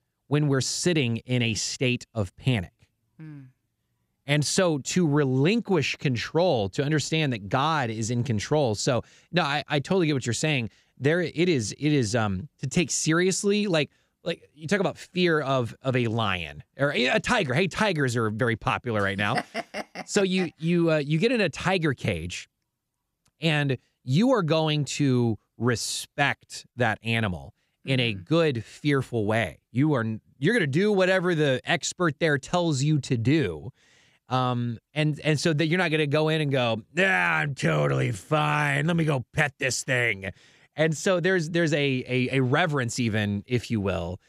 when we're sitting in a state of panic mm. and so to relinquish control to understand that god is in control so no I, I totally get what you're saying there it is it is um to take seriously like like you talk about fear of of a lion or a tiger. Hey tigers are very popular right now so you you uh, you get in a tiger cage and you are going to respect that animal mm-hmm. in a good, fearful way. you are you're gonna do whatever the expert there tells you to do um and and so that you're not going to go in and go, yeah, I'm totally fine. Let me go pet this thing. And so there's there's a, a a reverence, even, if you will.